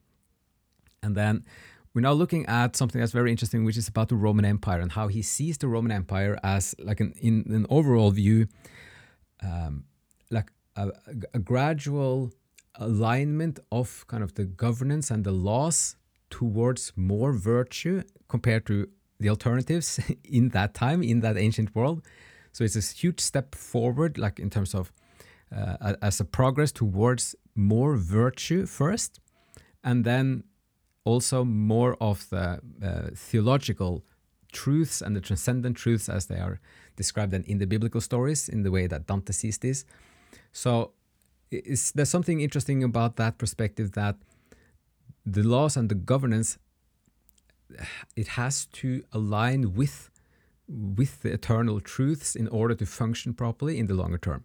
and then we're now looking at something that's very interesting which is about the Roman Empire and how he sees the Roman Empire as like an in, in an overall view um, like a, a gradual alignment of kind of the governance and the laws towards more virtue Compared to the alternatives in that time, in that ancient world. So it's a huge step forward, like in terms of uh, as a progress towards more virtue first, and then also more of the uh, theological truths and the transcendent truths as they are described in the biblical stories, in the way that Dante sees this. So there's something interesting about that perspective that the laws and the governance. It has to align with with the eternal truths in order to function properly in the longer term.